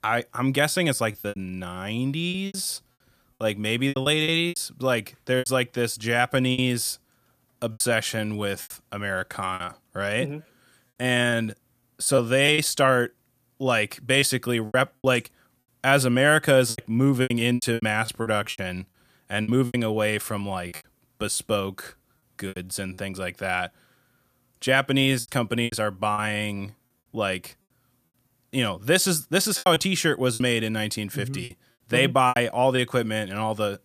I I'm guessing it's like the 90s like maybe the late 80s like there's like this japanese obsession with americana right mm-hmm. and so they start like basically rep like as america is like moving into mass production and moving away from like bespoke goods and things like that japanese companies are buying like you know this is this is how a t-shirt was made in 1950 mm-hmm they buy all the equipment and all the